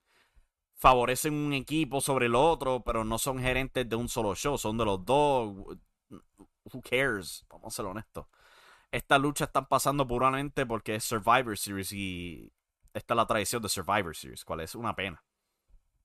favorecen un equipo sobre el otro, pero no son gerentes de un solo show, son de los dos. ¿Who cares? Vamos a ser honestos. Esta lucha están pasando puramente porque es Survivor Series y está es la tradición de Survivor Series, cual es una pena.